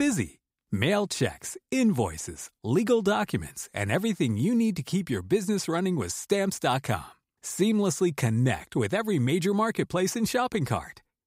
Mail checks, invoices, legal documents, and everything you need to keep your business running with Stamps.com seamlessly connect with every major marketplace and shopping cart.